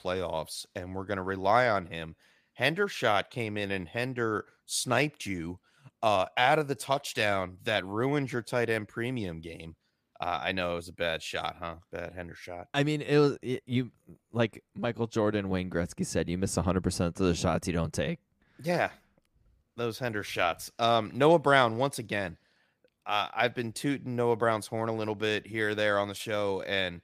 and we're going to rely on him hender shot came in and hender sniped you uh, out of the touchdown that ruined your tight end premium game uh, i know it was a bad shot huh bad hender shot i mean it was it, you like michael jordan wayne gretzky said you miss 100% of the shots you don't take yeah those hender shots um, noah brown once again uh, i've been tooting noah brown's horn a little bit here or there on the show and